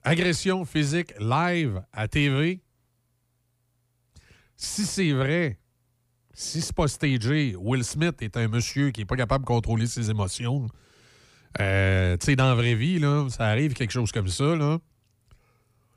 Agression physique live à TV. Si c'est vrai, si c'est pas stagé, Will Smith est un monsieur qui n'est pas capable de contrôler ses émotions. Euh, tu sais, dans la vraie vie, là, ça arrive quelque chose comme ça. Là.